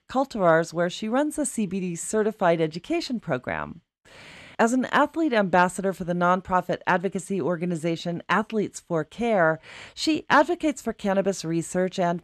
Cultivars, where she runs a CBD certified education program. As an athlete ambassador for the nonprofit advocacy organization Athletes for Care, she advocates for cannabis research and